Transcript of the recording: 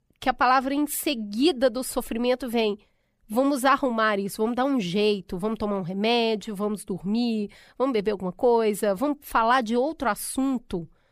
que a palavra em seguida do sofrimento vem vamos arrumar isso, vamos dar um jeito, vamos tomar um remédio, vamos dormir, vamos beber alguma coisa, vamos falar de outro assunto.